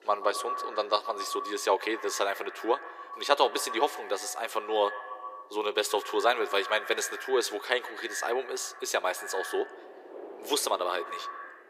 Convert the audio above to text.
Man weiß Hund. Und dann dachte man sich so, dieses Jahr, okay, das ist halt einfach eine Tour. Und ich hatte auch ein bisschen die Hoffnung, dass es einfach nur so eine Best-of-Tour sein wird. Weil ich meine, wenn es eine Tour ist, wo kein konkretes Album ist, ist ja meistens auch so. Wusste man aber halt nicht.